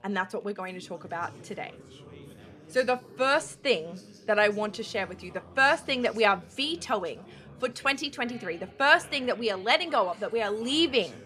And that's what we're going to talk about today. So, the first thing. That I want to share with you. The first thing that we are vetoing for 2023, the first thing that we are letting go of, that we are leaving